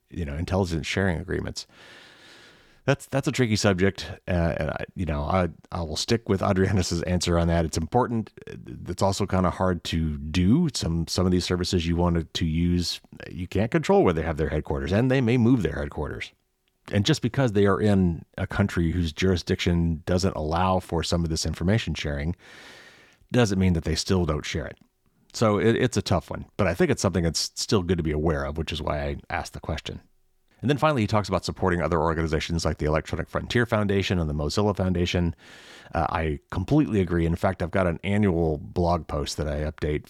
you know intelligence sharing agreements, that's that's a tricky subject, uh, and I, you know I, I will stick with Adrianus's answer on that. It's important. It's also kind of hard to do some some of these services you wanted to use. You can't control where they have their headquarters, and they may move their headquarters and just because they are in a country whose jurisdiction doesn't allow for some of this information sharing doesn't mean that they still don't share it so it, it's a tough one but i think it's something that's still good to be aware of which is why i asked the question and then finally he talks about supporting other organizations like the electronic frontier foundation and the mozilla foundation uh, i completely agree in fact i've got an annual blog post that i update